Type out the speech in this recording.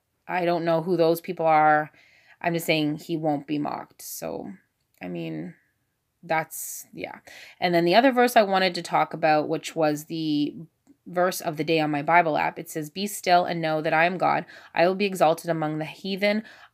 I don't know who those people are. I'm just saying he won't be mocked. So, I mean, that's, yeah. And then the other verse I wanted to talk about, which was the. Verse of the day on my Bible app. It says, Be still and know that I am God. I will be exalted among the heathen.